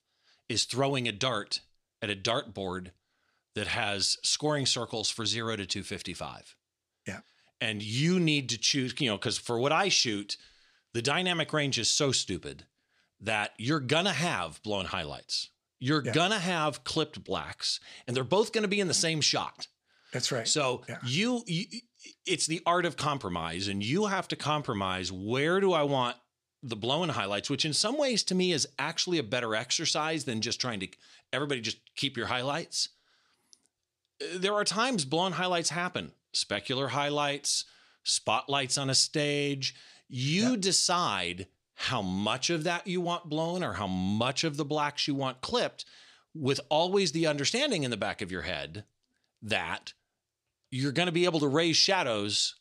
is throwing a dart at a dartboard that has scoring circles for 0 to 255. Yeah. And you need to choose, you know, cuz for what I shoot, the dynamic range is so stupid that you're gonna have blown highlights. You're yeah. gonna have clipped blacks, and they're both going to be in the same shot. That's right. So, yeah. you, you it's the art of compromise, and you have to compromise where do I want the blown highlights, which in some ways to me is actually a better exercise than just trying to everybody just keep your highlights there are times blown highlights happen specular highlights spotlights on a stage you yep. decide how much of that you want blown or how much of the blacks you want clipped with always the understanding in the back of your head that you're going to be able to raise shadows